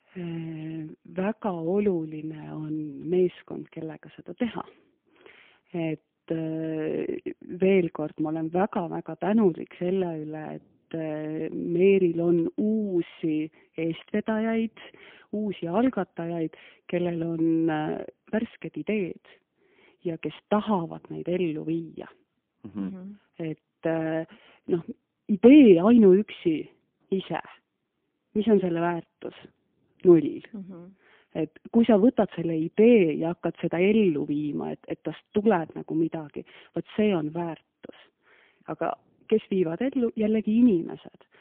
? väga oluline on meeskond , kellega seda teha . et veel kord , ma olen väga-väga tänulik selle üle , et Meeril on uusi eestvedajaid , uusi algatajaid , kellel on värsked ideed ja kes tahavad neid ellu viia mm . -hmm et noh , idee ainuüksi ise , mis on selle väärtus ? null mm . -hmm. et kui sa võtad selle idee ja hakkad seda ellu viima , et , et tast tuleb nagu midagi , vot see on väärtus . aga kes viivad ellu ? jällegi inimesed